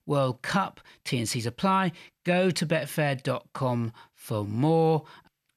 World Cup. TNCs apply. Go to Betfair.com for more.